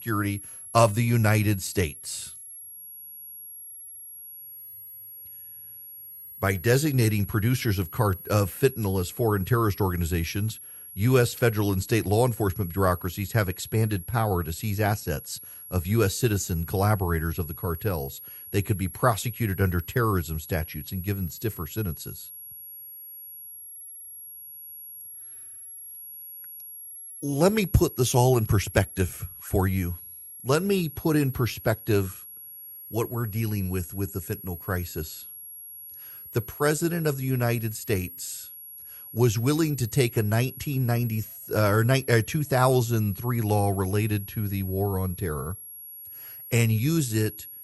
of the United States. By designating producers of, cart- of fentanyl as foreign terrorist organizations, U.S. federal and state law enforcement bureaucracies have expanded power to seize assets of U.S. citizen collaborators of the cartels. They could be prosecuted under terrorism statutes and given stiffer sentences. Let me put this all in perspective for you. Let me put in perspective what we're dealing with with the fentanyl crisis the president of the united states was willing to take a 1990 or 2003 law related to the war on terror and use it